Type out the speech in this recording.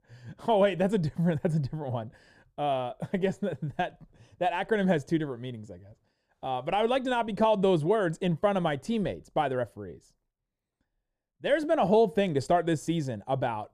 oh wait, that's a different. That's a different one. Uh, I guess that that that acronym has two different meanings. I guess. Uh, but I would like to not be called those words in front of my teammates by the referees. There's been a whole thing to start this season about